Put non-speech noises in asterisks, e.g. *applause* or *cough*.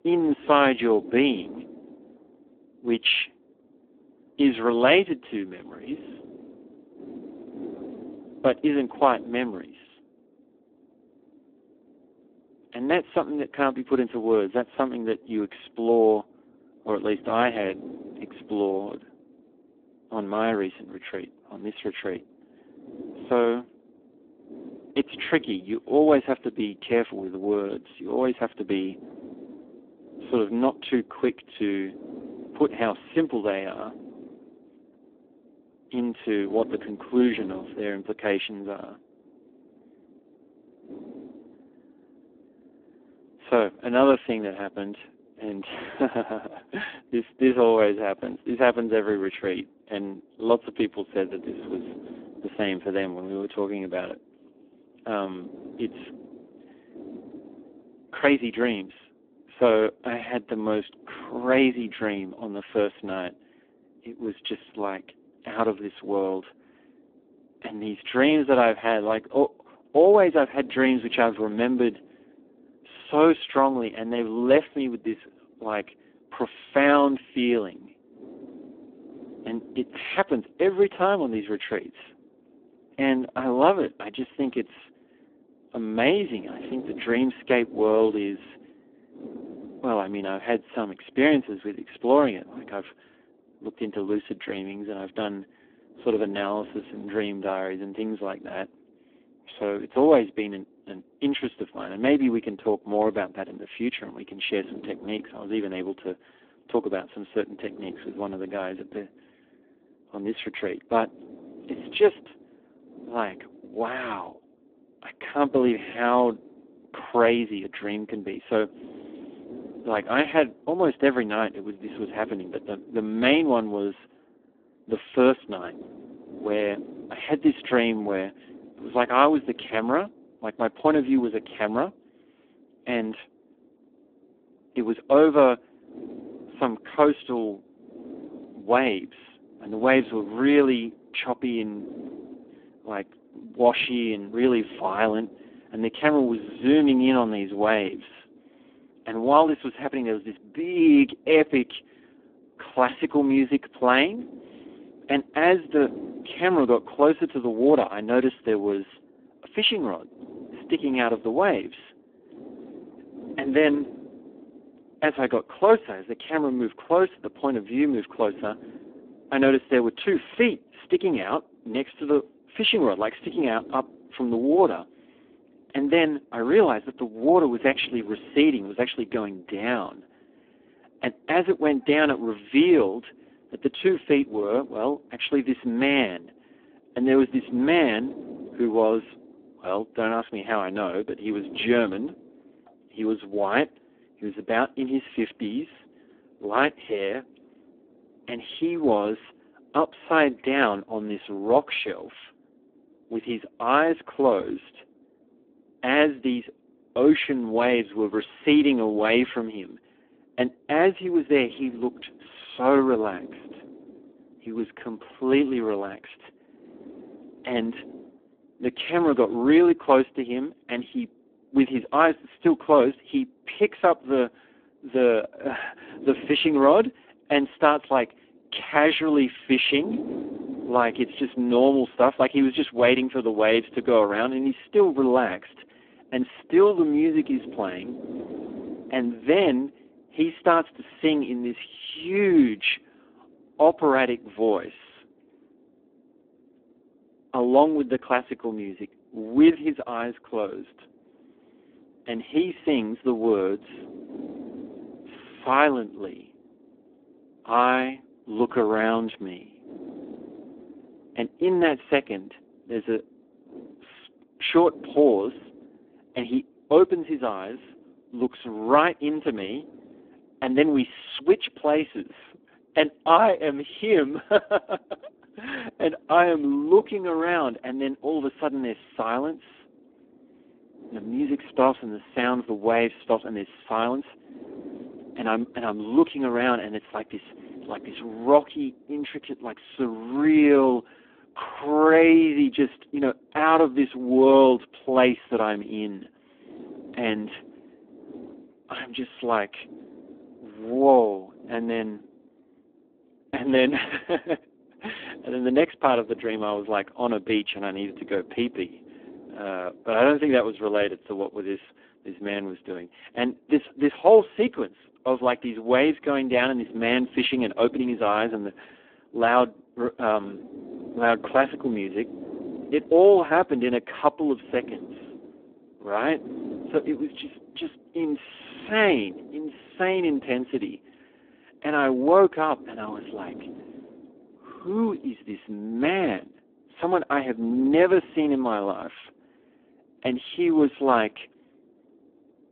inside your being, which is related to memories, but isn't quite memories. And that's something that can't be put into words. That's something that you explore, or at least I had. Explored on my recent retreat, on this retreat. So it's tricky. You always have to be careful with the words. You always have to be sort of not too quick to put how simple they are into what the conclusion of their implications are. So another thing that happened. And *laughs* this this always happens. This happens every retreat. And lots of people said that this was the same for them when we were talking about it. Um, it's crazy dreams. So I had the most crazy dream on the first night. It was just like out of this world. And these dreams that I've had, like always I've had dreams which I've remembered, so strongly and they've left me with this like profound feeling and it happens every time on these retreats and I love it I just think it's amazing I think the dreamscape world is well I mean I've had some experiences with exploring it like I've looked into lucid dreamings and I've done sort of analysis and dream diaries and things like that so it's always been an, an interest of mine and maybe we can talk more about that in the future and we can share some techniques i was even able to talk about some certain techniques with one of the guys at the on this retreat but it's just like wow i can't believe how crazy a dream can be so like i had almost every night it was this was happening but the, the main one was the first night where i had this dream where it was like I was the camera, like my point of view was a camera, and it was over some coastal waves, and the waves were really choppy and like washy and really violent. And the camera was zooming in on these waves. And while this was happening, there was this big, epic, classical music playing. And as the Camera got closer to the water. I noticed there was a fishing rod sticking out of the waves. And then, as I got closer, as the camera moved closer, the point of view moved closer, I noticed there were two feet sticking out next to the fishing rod, like sticking out up from the water. And then I realized that the water was actually receding, it was actually going down. And as it went down, it revealed. That the two feet were, well, actually this man. And there was this man who was, well, don't ask me how I know, but he was German. He was white. He was about in his 50s, light hair. And he was upside down on this rock shelf with his eyes closed as these ocean waves were receding away from him and as he was there he looked so relaxed he was completely relaxed and the camera got really close to him and he with his eyes still closed he picks up the the uh, the fishing rod and starts like casually fishing like it's just normal stuff like he was just waiting for the waves to go around and he's still relaxed and still the music is playing and then he starts to sing in this huge operatic voice, along with the classical music, with his eyes closed. And he sings the words silently, I look around me. And in that second, there's a short pause, and he opens his eyes, looks right into me and then we switch places and i am him *laughs* and i am looking around and then all of a sudden there's silence and the music stops and the sound of the waves stops and there's silence and i'm and i'm looking around and it's like this like this rocky intricate like surreal crazy just you know out of this world place that i'm in and i'm just like whoa and then and then *laughs* and then the next part of the dream I was like on a beach and i needed to go pee pee uh, but i don't think that was related to what with this this man was doing and this this whole sequence of like these waves going down and this man fishing and opening his eyes and the loud um loud classical music it all happened in a couple of seconds right so it was just just insane insane intensity and i woke up and i was like who is this man someone i have never seen in my life and he was like